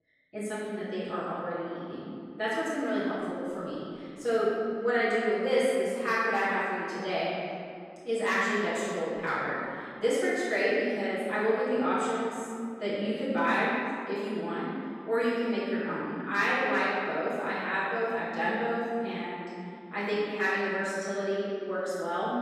in something that they are already eating that's what's been really helpful for me so what I do with this this hack that I have for you today is actually vegetable powder. This works great because I will give you options that you could buy if you want, or you can make your own. I like both. I have both. I've done both, and I think having the versatility works well.